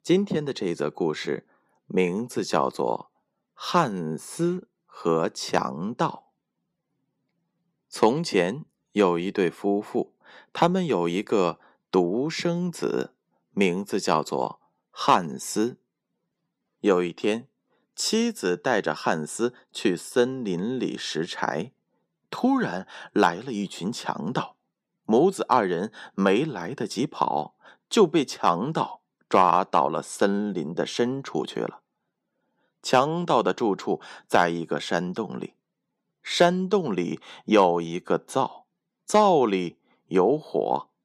今天的这一则故事名字叫做《汉斯和强盗》。从前有一对夫妇，他们有一个独生子。名字叫做汉斯。有一天，妻子带着汉斯去森林里拾柴，突然来了一群强盗，母子二人没来得及跑，就被强盗抓到了森林的深处去了。强盗的住处在一个山洞里，山洞里有一个灶，灶里有火